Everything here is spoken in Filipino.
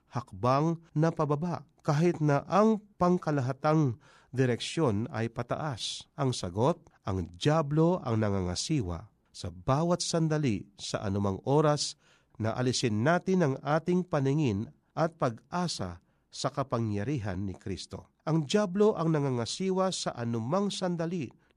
hakbang na pababa kahit na ang pangkalahatang direksyon ay pataas. Ang sagot, ang jablo ang nangangasiwa sa bawat sandali sa anumang oras na alisin natin ang ating paningin at pag-asa sa kapangyarihan ni Kristo. Ang jablo ang nangangasiwa sa anumang sandali